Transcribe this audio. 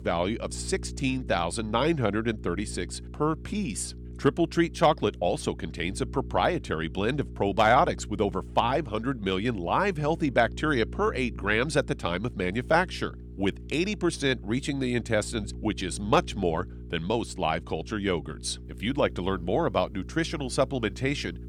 value of 16,936 per piece. Triple Treat chocolate also contains a proprietary blend of probiotics with over 500 million live healthy bacteria per 8 grams at the time of manufacture, with 80% reaching the intestines, which is much more. Than most live culture yogurts. If you'd like to learn more about nutritional supplementation,